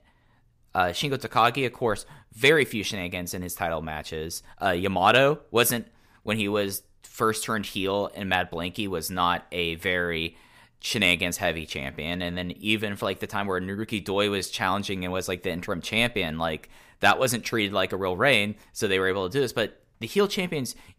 Uh, Shingo Takagi, of course, very few shenanigans in his title matches. Uh Yamato wasn't when he was first turned heel, and Mad Blanky was not a very Shenanigans heavy champion, and then even for like the time where Nuruki Doi was challenging and was like the interim champion, like that wasn't treated like a real reign. So they were able to do this, but the heel champions